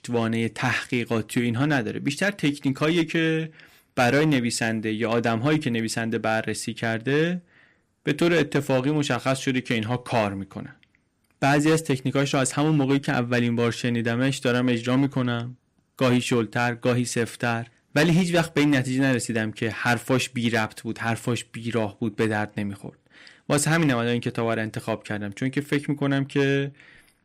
تحقیقاتی و اینها نداره بیشتر تکنیک هایی که برای نویسنده یا آدم هایی که نویسنده بررسی کرده به طور اتفاقی مشخص شده که اینها کار میکنن بعضی از تکنیکاش را از همون موقعی که اولین بار شنیدمش دارم اجرا میکنم گاهی شلتر گاهی سفتر ولی هیچ وقت به این نتیجه نرسیدم که حرفاش بی ربط بود حرفاش بی راه بود به درد نمیخورد واسه همینم هم الان این کتاب را انتخاب کردم چون که فکر میکنم